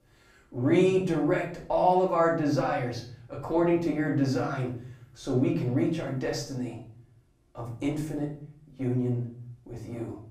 Redirect all of our desires according to your design so we can reach our destiny of infinite union with you.